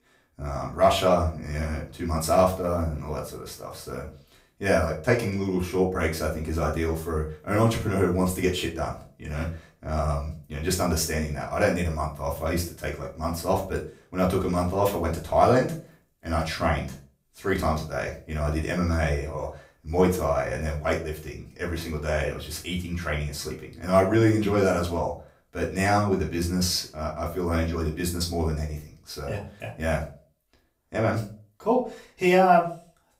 um, Russia you know, two months after, and all that sort of stuff. So yeah, like taking little short breaks, I think, is ideal for an entrepreneur who wants to get shit done. You know, um, you know, just understanding that I don't need a month off. I used to take like months off, but when I took a month off, I went to Thailand and I trained. Three times a day. You know, I did MMA or Muay Thai and then weightlifting every single day. It was just eating, training, and sleeping. And I really enjoy that as well. But now with the business, uh, I feel I enjoy the business more than anything. So, yeah. Yeah, yeah. yeah man. Cool. Hey, uh,